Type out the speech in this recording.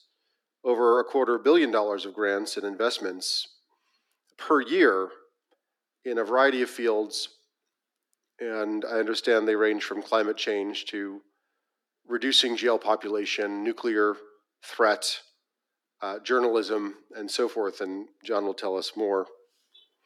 over a quarter billion dollars of grants and investments Per year in a variety of fields. And I understand they range from climate change to reducing jail population, nuclear threat, uh, journalism, and so forth. And John will tell us more.